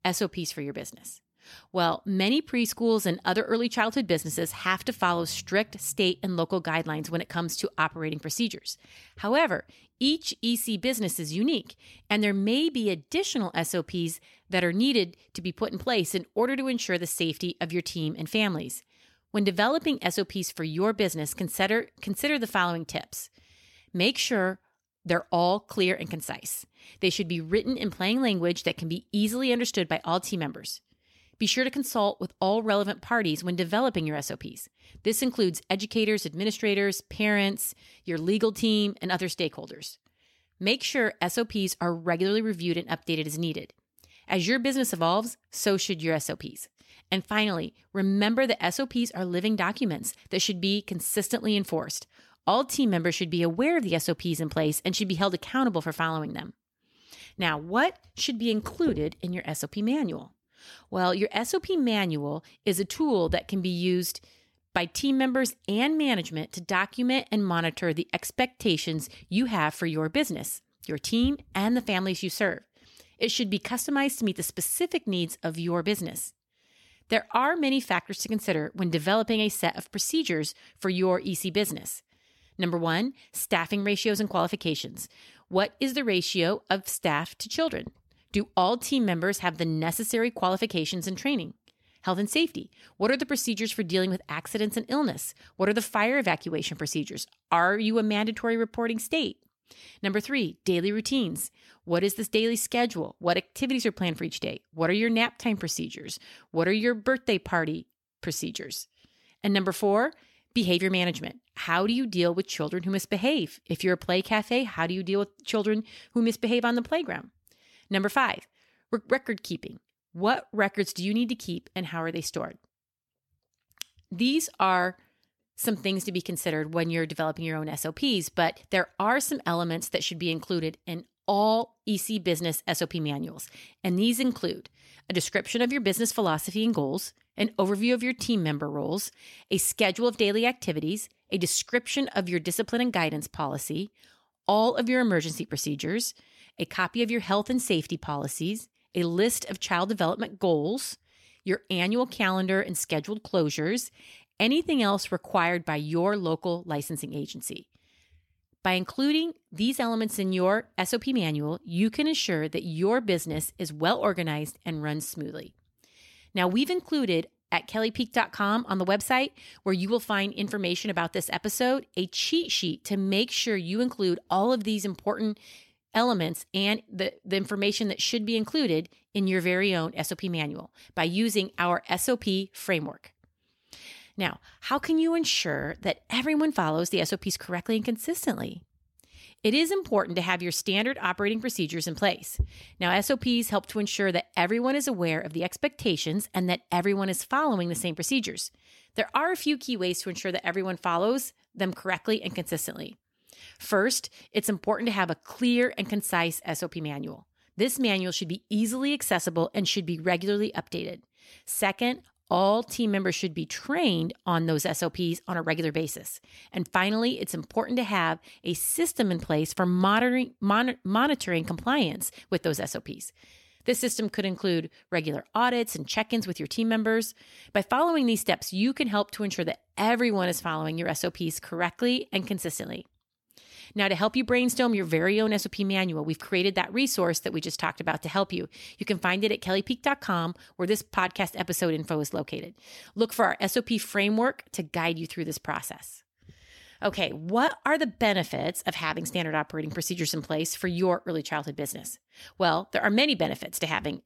SOPs for your business? Well, many preschools and other early childhood businesses have to follow strict state and local guidelines when it comes to operating procedures. However, each EC business is unique, and there may be additional SOPs that are needed to be put in place in order to ensure the safety of your team and families. When developing SOPs for your business, consider consider the following tips. Make sure they're all clear and concise. They should be written in plain language that can be easily understood by all team members. Be sure to consult with all relevant parties when developing your SOPs. This includes educators, administrators, parents, your legal team, and other stakeholders. Make sure SOPs are regularly reviewed and updated as needed. As your business evolves, so should your SOPs. And finally, remember that SOPs are living documents that should be consistently enforced. All team members should be aware of the SOPs in place and should be held accountable for following them. Now, what should be included in your SOP manual? Well, your SOP manual is a tool that can be used by team members and management to document and monitor the expectations you have for your business, your team, and the families you serve. It should be customized to meet the specific needs of your business. There are many factors to consider when developing a set of procedures for your EC business. Number one, staffing ratios and qualifications. What is the ratio of staff to children? Do all team members have the necessary qualifications and training? Health and safety. What are the procedures for dealing with accidents and illness? What are the fire evacuation procedures? Are you a mandatory reporting state? Number three, daily routines. What is this daily schedule? What activities are planned for each day? What are your nap time procedures? What are your birthday party procedures? And number four, Behavior management. How do you deal with children who misbehave? If you're a play cafe, how do you deal with children who misbehave on the playground? Number five, r- record keeping. What records do you need to keep and how are they stored? These are some things to be considered when you're developing your own SOPs, but there are some elements that should be included in. All EC Business SOP manuals. And these include a description of your business philosophy and goals, an overview of your team member roles, a schedule of daily activities, a description of your discipline and guidance policy, all of your emergency procedures, a copy of your health and safety policies, a list of child development goals, your annual calendar and scheduled closures, anything else required by your local licensing agency. By including these elements in your SOP manual, you can ensure that your business is well organized and runs smoothly. Now, we've included at kellypeak.com on the website where you will find information about this episode a cheat sheet to make sure you include all of these important elements and the, the information that should be included in your very own SOP manual by using our SOP framework. Now, how can you ensure that everyone follows the SOPs correctly and consistently? It is important to have your standard operating procedures in place. Now, SOPs help to ensure that everyone is aware of the expectations and that everyone is following the same procedures. There are a few key ways to ensure that everyone follows them correctly and consistently. First, it's important to have a clear and concise SOP manual. This manual should be easily accessible and should be regularly updated. Second, all team members should be trained on those SOPs on a regular basis. And finally, it's important to have a system in place for monitoring, monitoring compliance with those SOPs. This system could include regular audits and check ins with your team members. By following these steps, you can help to ensure that everyone is following your SOPs correctly and consistently. Now, to help you brainstorm your very own SOP manual, we've created that resource that we just talked about to help you. You can find it at kellypeak.com, where this podcast episode info is located. Look for our SOP framework to guide you through this process. Okay, what are the benefits of having standard operating procedures in place for your early childhood business? Well, there are many benefits to having